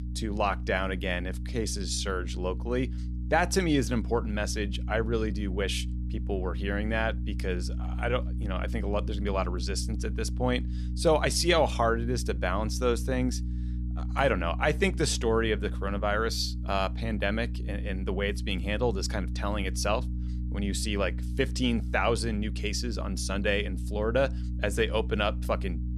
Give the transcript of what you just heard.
to lock down again if cases surge locally. That to me is an important message. I really do wish people were hearing that because I don't, you know, I think a lot, there's gonna be a lot of resistance at this point. So I see how hard it is to balance those things. I don't know. I think the story of the coronavirus uh, pandemic and, and the way it's being handled is kind of telling itself when you see like 15,000 new cases on Sunday in Florida as they open up fucking